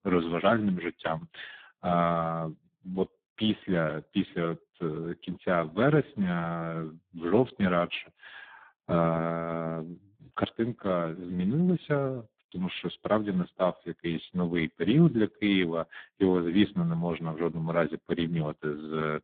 розважальним життям. Е, от після після от кінця вересня, в жовтні, радше, е, картинка змінилася. Тому що справді настав якийсь новий період для Києва його, звісно, не можна в жодному разі порівнювати з